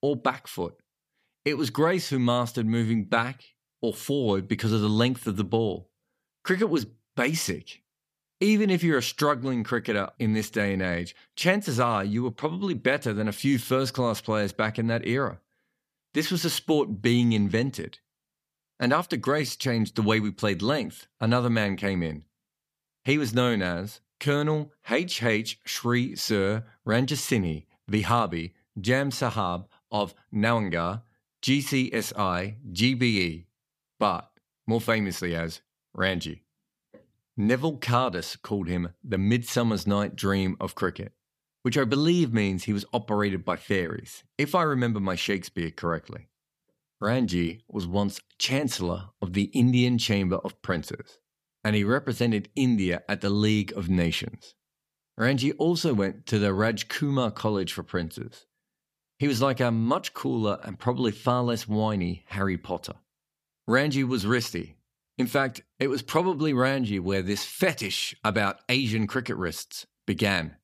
or back foot. It was Grace who mastered moving back or forward because of the length of the ball. Cricket was basic. Even if you're a struggling cricketer in this day and age, chances are you were probably better than a few first-class players back in that era. This was a sport being invented. And after Grace changed the way we played length, another man came in. He was known as Colonel H.H. Sri Sir Ranjasini Vihabi Jam Sahab of Nawangar G.C.S.I. G.B.E. but more famously as Ranji. Neville Cardis called him the Midsummer's Night Dream of Cricket, which I believe means he was operated by fairies, if I remember my Shakespeare correctly. Ranji was once Chancellor of the Indian Chamber of Princes, and he represented India at the League of Nations. Ranji also went to the Rajkumar College for Princes. He was like a much cooler and probably far less whiny Harry Potter. Ranji was risky. In fact, it was probably Ranji where this fetish about Asian cricket wrists began.